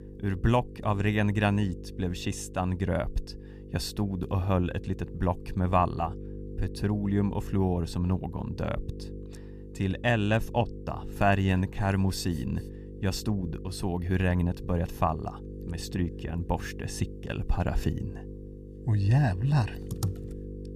Ur block av ren granit blev kistan gröpt. Jag stod och höll ett litet block med valla Petroleum och fluor som någon döpt Till LF8, färgen karmosin Jag stod och såg hur regnet börjat falla Med strykjärn, borste, sickel, paraffin Åh oh, jävlar!